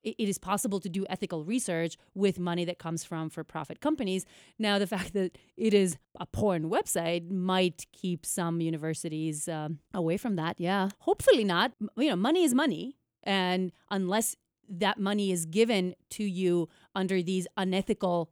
it is possible to do ethical research with money that comes from for profit companies now the fact that it is a porn website might keep some universities um, away from that yeah hopefully not you know money is money and unless that money is given to you under these unethical